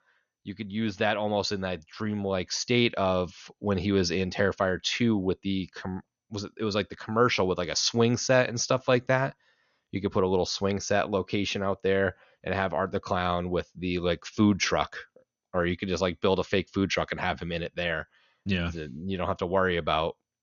you could use that almost in that dreamlike state of when he was in Terrifier Two with the was it it was like the commercial with like a swing set and stuff like that. You could put a little swing set location out there and have Art the Clown with the like food truck, or you could just like build a fake food truck and have him in it there. Yeah, you don't have to worry about